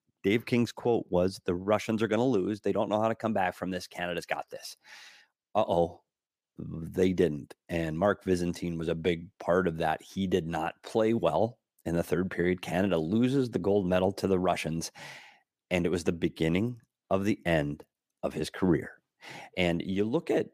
Dave King's quote was, "The Russians are going to lose. They don't know how to come back from this. Canada's got this." Uh oh they didn't and mark byzantine was a big part of that he did not play well in the third period canada loses the gold medal to the russians and it was the beginning of the end of his career and you look at